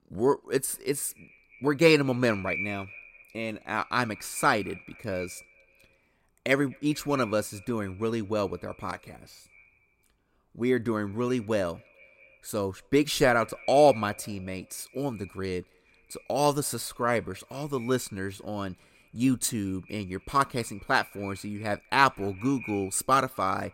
we're it's it's we're gaining momentum right now, and I, I'm excited because every each one of us is doing really well with our podcast. We are doing really well, so big shout out to all my teammates on the grid, to all the subscribers, all the listeners on YouTube and your podcasting platforms. you have Apple, Google, Spotify,